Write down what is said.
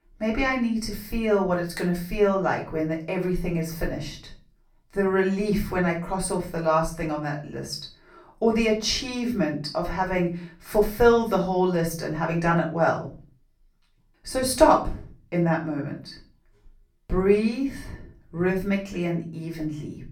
Maybe I need to feel what it's going to feel like when everything is finished the relief when I cross off the last thing on that list, or the achievement of having fulfilled the whole list and having done it well. So stop in that moment. Breathe rhythmically and evenly.